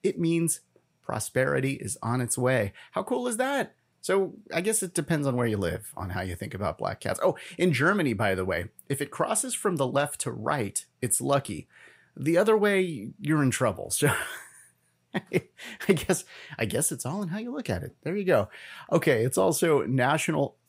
it means prosperity is on its way. How cool is that? So, I guess it depends on where you live, on how you think about black cats. Oh, in Germany, by the way, if it crosses from the left to right, it's lucky. The other way, you're in trouble. So, I guess, I guess it's all in how you look at it. There you go. Okay. It's also National